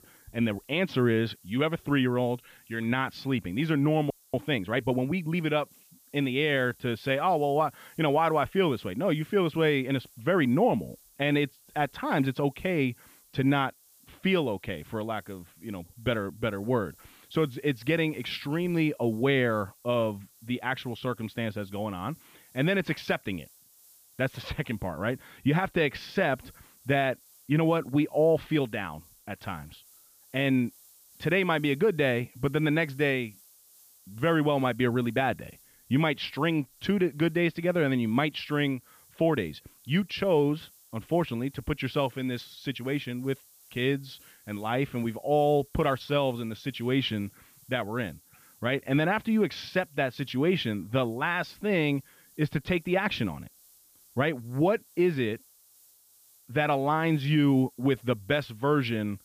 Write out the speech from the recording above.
and the answer is you have a 3 year old you're not sleeping these are normal things right but when we leave it up in the air to say oh well why you know why do i feel this way no you feel this way and it's very normal and it's at times it's okay to not feel okay for a lack of you know better better word so it's it's getting extremely aware of the actual circumstance that's going on and then it's accepting it that's the second part right you have to accept that you know what we all feel down at times and today might be a good day but then the next day very well might be a really bad day you might string two good days together and then you might string four days you chose unfortunately to put yourself in this situation with Kids and life, and we've all put ourselves in the situation that we're in, right? And then after you accept that situation, the last thing is to take the action on it, right? What is it that aligns you with the best version